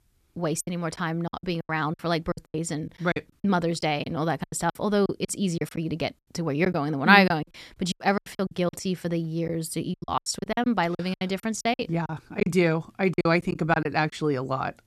waste any more time not being around for like birthdays and right. Mother's Day and all that kind of stuff. Although it's easier for you to get to where you're going than where I'm going. But do you ever feel guilty for the years that you lost with them by living in a different state? Yeah, I do. I do. I think about it actually a lot.